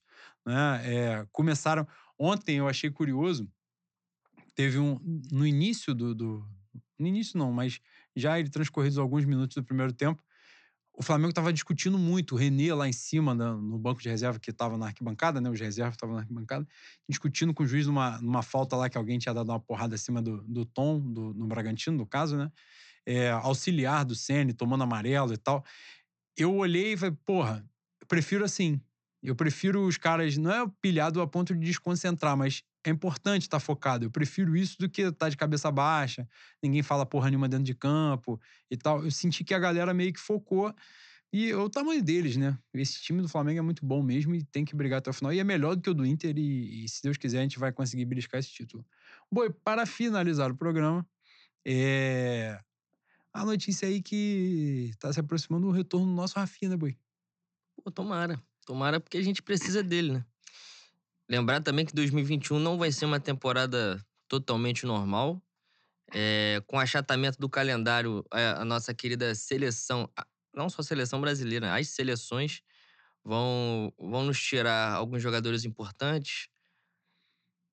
né? é, começaram, ontem eu achei curioso teve um, no início do, do no início não, mas já ele transcorreu alguns minutos do primeiro tempo o Flamengo tava discutindo muito. O Renê lá em cima, no banco de reserva que tava na arquibancada, né? Os reserva tava na arquibancada, discutindo com o juiz numa, numa falta lá que alguém tinha dado uma porrada acima do, do Tom, no Bragantino, no caso, né? É, auxiliar do Sene, tomando amarelo e tal. Eu olhei e falei: porra, eu prefiro assim. Eu prefiro os caras não é pilhado a ponto de desconcentrar, mas é importante estar tá focado. Eu prefiro isso do que estar tá de cabeça baixa. Ninguém fala porra nenhuma dentro de campo e tal. Eu senti que a galera meio que focou. E o tamanho deles, né? Esse time do Flamengo é muito bom mesmo e tem que brigar até o final. E é melhor do que o do Inter. E, e se Deus quiser, a gente vai conseguir briscar esse título. Boi, para finalizar o programa, é... a notícia aí que está se aproximando o retorno do nosso Rafinha, né, Boi. Pô, tomara. Tomara, porque a gente precisa dele, né? Lembrar também que 2021 não vai ser uma temporada totalmente normal. É, com achatamento do calendário, a nossa querida seleção, não só seleção brasileira, as seleções, vão, vão nos tirar alguns jogadores importantes.